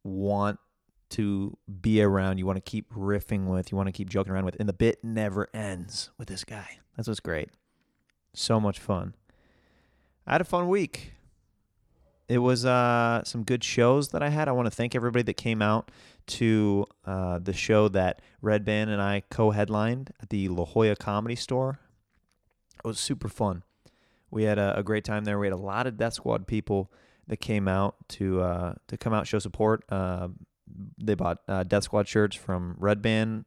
want to be around. You want to keep riffing with, you want to keep joking around with. And the bit never ends with this guy. That's what's great. So much fun! I had a fun week. It was uh, some good shows that I had. I want to thank everybody that came out to uh, the show that Red Band and I co-headlined at the La Jolla Comedy Store. It was super fun. We had a, a great time there. We had a lot of Death Squad people that came out to uh, to come out and show support. Uh, they bought uh, Death Squad shirts from Red Band